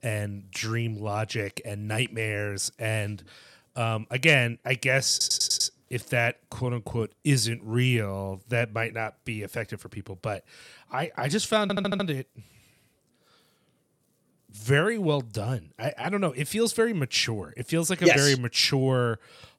and dream logic and nightmares and um, again, I guess if that quote unquote isn't real that might not be effective for people but I I just found it very well done. I, I don't know, it feels very mature. It feels like a yes. very mature